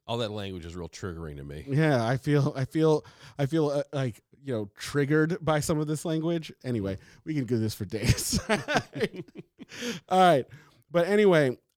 All that language is real triggering to me. Yeah, I feel I feel I feel uh, like you know triggered by some of this language. Anyway, we can do this for days. All right, but anyway,